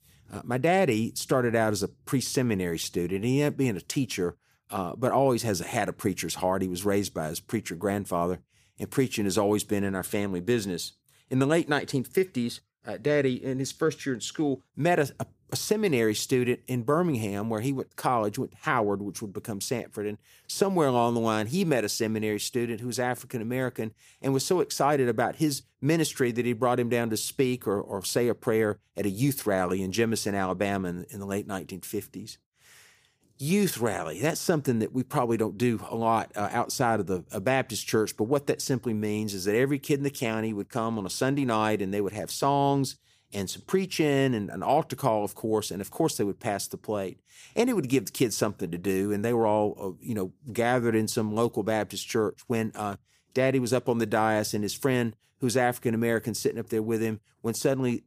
Uh, my daddy started out as a pre seminary student; and he ended up being a teacher, uh, but always has a had a preacher's heart. He was raised by his preacher grandfather, and preaching has always been in our family business. In the late 1950s, uh, daddy, in his first year in school, met a. a a seminary student in Birmingham, where he went to college, went to Howard, which would become Sanford. And somewhere along the line, he met a seminary student who was African American and was so excited about his ministry that he brought him down to speak or, or say a prayer at a youth rally in Jemison, Alabama in, in the late 1950s. Youth rally, that's something that we probably don't do a lot uh, outside of the a Baptist church, but what that simply means is that every kid in the county would come on a Sunday night and they would have songs. And some preaching and an altar call, of course. And of course, they would pass the plate and it would give the kids something to do. And they were all, you know, gathered in some local Baptist church when uh, daddy was up on the dais and his friend who's African American sitting up there with him when suddenly